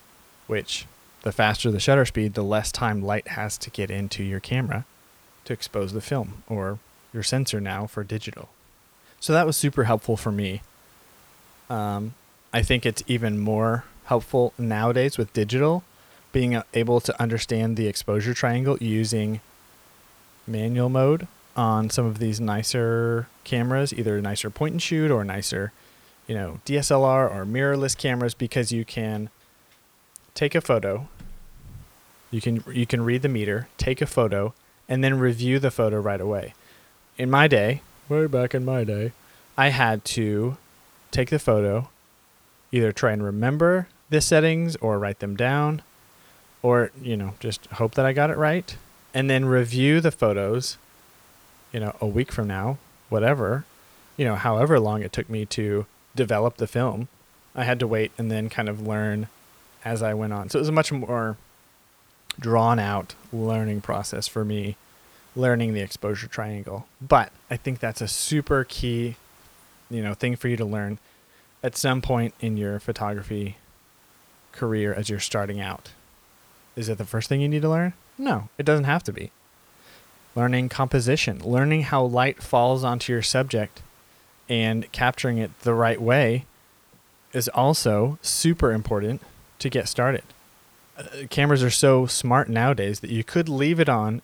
Which the faster the shutter speed, the less time light has to get into your camera. To expose the film or your sensor now for digital so that was super helpful for me um, i think it's even more helpful nowadays with digital being able to understand the exposure triangle using manual mode on some of these nicer cameras either nicer point and shoot or nicer you know dslr or mirrorless cameras because you can take a photo you can you can read the meter take a photo and then review the photo right away in my day way back in my day i had to take the photo either try and remember the settings or write them down or you know just hope that i got it right and then review the photos you know a week from now whatever you know however long it took me to develop the film i had to wait and then kind of learn as i went on so it was a much more drawn out learning process for me learning the exposure triangle but i think that's a super key you know thing for you to learn at some point in your photography career as you're starting out is it the first thing you need to learn no it doesn't have to be learning composition learning how light falls onto your subject and capturing it the right way is also super important to get started uh, cameras are so smart nowadays that you could leave it on